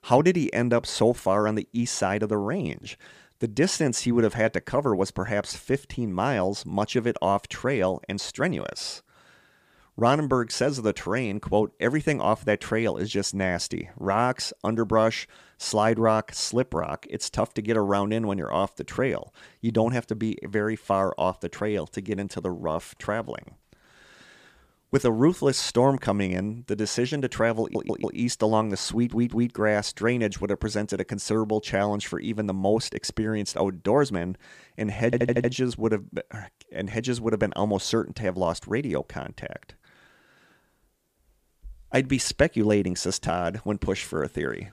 how did he end up so far on the east side of the range the distance he would have had to cover was perhaps fifteen miles much of it off trail and strenuous ronenberg says of the terrain quote everything off that trail is just nasty rocks underbrush Slide rock, slip rock, it's tough to get around in when you're off the trail. You don't have to be very far off the trail to get into the rough traveling. With a ruthless storm coming in, the decision to travel east along the sweet grass drainage would have presented a considerable challenge for even the most experienced outdoorsmen, and hedges would have been, and hedges would have been almost certain to have lost radio contact. I'd be speculating," says Todd, when pushed for a theory.